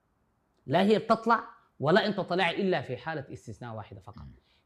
لا هي بتطلع ولا أن تطلع ولا أنت طالع إلا في حالة استثناء واحدة فقط،